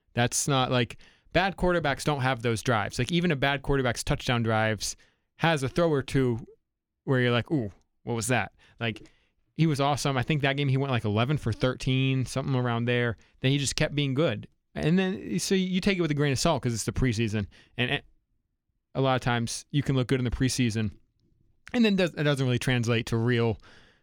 that's not like bad quarterbacks don't have those drives. Like even a bad quarterback's touchdown drives has a throw or two where you're like, ooh, what was that? Like he was awesome. I think that game he went like eleven for thirteen, something around there. Then he just kept being good. And then, so you take it with a grain of salt because it's the preseason, and a lot of times you can look good in the preseason, and then it doesn't really translate to real